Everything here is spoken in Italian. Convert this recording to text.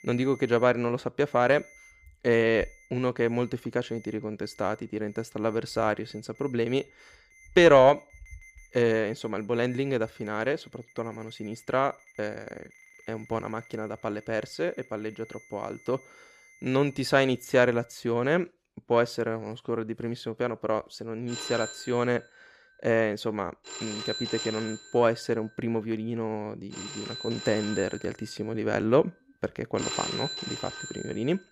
Non dico che Jabari non lo sappia fare, è uno che è molto efficace nei tiri contestati, tira in testa all'avversario senza problemi, però eh, insomma, il ball handling è da affinare, soprattutto alla mano sinistra, eh, è un po' una macchina da palle perse e palleggia troppo alto, non ti sa iniziare l'azione, può essere uno score di primissimo piano, però se non inizia l'azione eh, insomma mh, capite che non può essere un primo violino di, di una contender di altissimo livello perché quello fanno di fatto i primi violini